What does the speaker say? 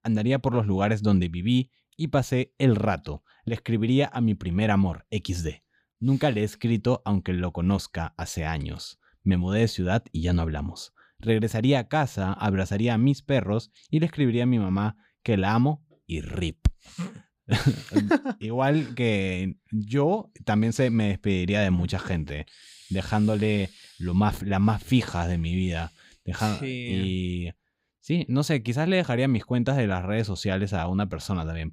Andaría por los lugares donde viví y pasé el rato. Le escribiría a mi primer amor, XD. Nunca le he escrito, aunque lo conozca hace años. Me mudé de ciudad y ya no hablamos. Regresaría a casa, abrazaría a mis perros y le escribiría a mi mamá que la amo y rip. Igual que yo también se me despediría de mucha gente, dejándole lo más las más fijas de mi vida. Deja- sí. Y, sí. No sé, quizás le dejaría mis cuentas de las redes sociales a una persona también